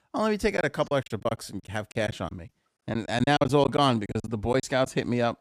oh, let me take out a couple extra bucks and have cash on me. And, and now it's all gone because the Boy Scouts hit me up